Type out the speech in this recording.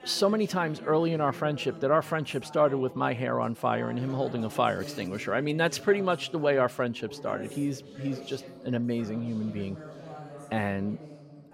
so many times early in our friendship that our friendship started with my hair on fire and him holding a fire extinguisher. I mean, that's pretty much the way our friendship started. He's he's just an amazing human being and